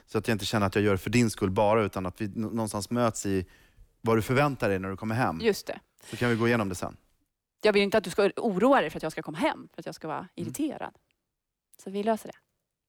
så att jag inte känner att jag gör det för din skull bara. Utan att vi någonstans möts i vad du förväntar dig när du kommer hem. Just det. Så kan vi gå igenom det sen. Jag vill inte att du ska oroa dig för att jag ska komma hem, för att jag ska vara mm. irriterad. Så vi löser det.